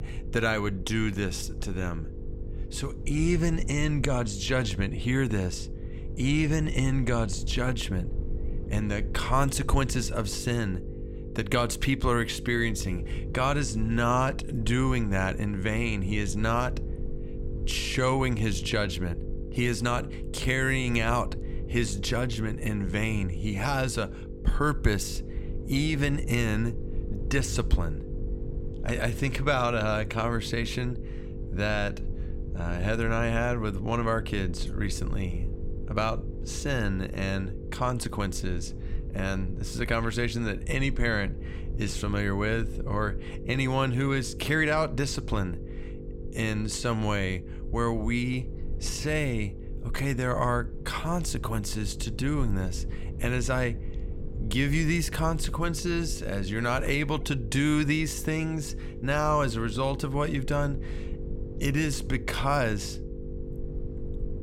that I would do this to them. So even in God's judgment, hear this, even in God's judgment and the consequences of sin that God's people are experiencing, God is not doing that in vain. He is not showing his judgment, he is not carrying out his judgment in vain. He has a purpose even in Discipline. I I think about a conversation that uh, Heather and I had with one of our kids recently about sin and consequences. And this is a conversation that any parent is familiar with, or anyone who has carried out discipline in some way, where we say, okay, there are consequences to doing this. And as I give you these consequences as you're not able to do these things now as a result of what you've done it is because